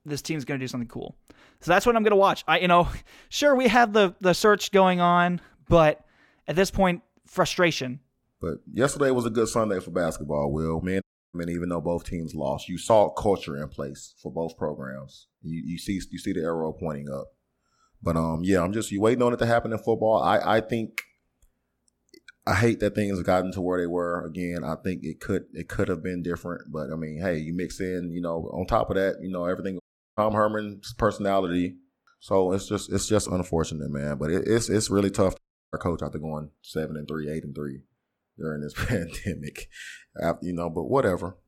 this team's going to do something cool so that's what I'm gonna watch I you know sure we have the the search going on but at this point frustration but yesterday was a good Sunday for basketball will men women even though both teams lost you saw culture in place for both programs you, you see you see the arrow pointing up but um, yeah, I'm just you waiting on it to happen in football. I, I think I hate that things have gotten to where they were again. I think it could it could have been different, but I mean, hey, you mix in you know on top of that, you know everything going Tom Herman's personality. So it's just it's just unfortunate, man. But it, it's it's really tough to fire a coach after going seven and three, eight and three during this pandemic. You know, but whatever,